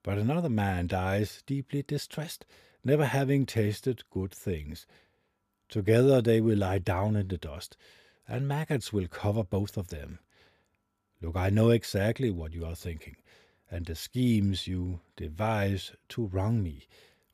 But another man dies deeply distressed, never having tasted good things. Together they will lie down in the dust, and maggots will cover both of them. Look, I know exactly what you are thinking, and the schemes you devise to wrong me.